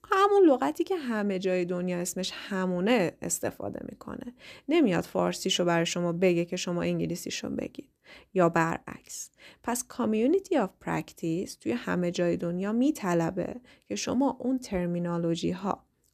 همون لغتی که همه جای دنیا اسمش همونه استفاده میکنه نمیاد فارسیشو برای شما بگه که شما انگلیسیشو بگید یا برعکس پس کامیونیتی آف پرکتیس توی همه جای دنیا میطلبه که شما اون ترمینالوجی ها